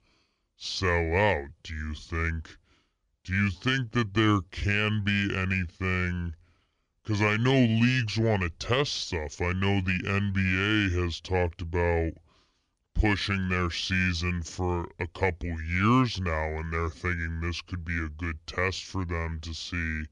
sell out? Do you think? Do you think that there can be anything? Because I know leagues want to test stuff. I know the NBA has talked about pushing their season for a couple years now and they're thinking this could be a good test for them to see